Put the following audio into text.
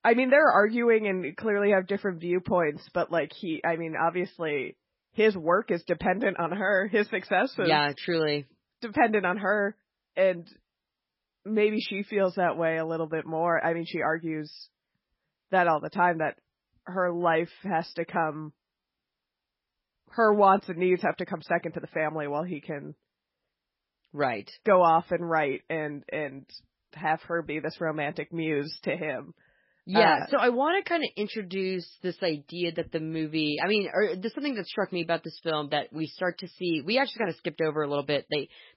mean, they're arguing and clearly have different viewpoints. But like, he—I mean, obviously, his work is dependent on her. His success, is yeah, truly dependent on her. And maybe she feels that way a little bit more. I mean, she argues that all the time that her life has to come, her wants and needs have to come second to the family, while he can. Right, go off and write, and and have her be this romantic muse to him. Yeah. Uh, so I want to kind of introduce this idea that the movie. I mean, or this something that struck me about this film that we start to see. We actually kind of skipped over a little bit. They